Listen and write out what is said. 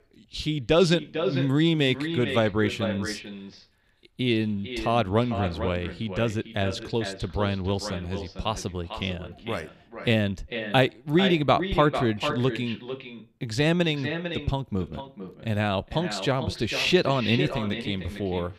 he doesn't remake good vibrations in Todd Rundgren's way he does it as close to Brian Wilson as he possibly can right and i reading about Partridge looking examining the punk movement and how punk's job was to shit on anything that came before